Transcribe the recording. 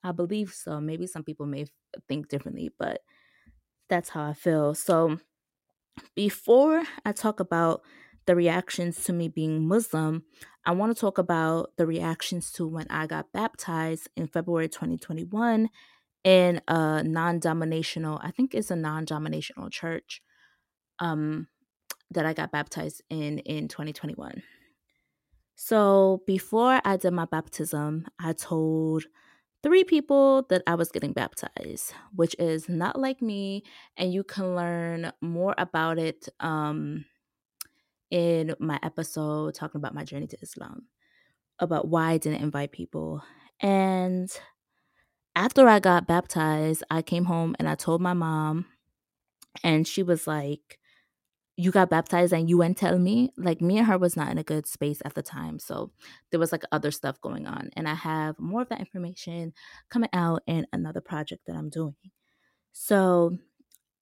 I believe so. Maybe some people may think differently, but that's how I feel. So before I talk about. The reactions to me being muslim i want to talk about the reactions to when i got baptized in february 2021 in a non-dominational i think it's a non-dominational church um that i got baptized in in 2021 so before i did my baptism i told three people that i was getting baptized which is not like me and you can learn more about it um in my episode talking about my journey to islam about why i didn't invite people and after i got baptized i came home and i told my mom and she was like you got baptized and you didn't tell me like me and her was not in a good space at the time so there was like other stuff going on and i have more of that information coming out in another project that i'm doing so